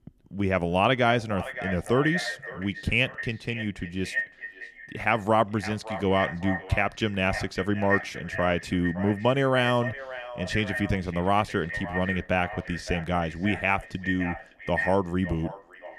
We have a lot of guys in our in their thirties. We can't continue to just have Rob Brzezinski go out and do cap gymnastics every March and try to move money around and change a few things on the roster and keep running it back with these same guys. We have to do the hard reboot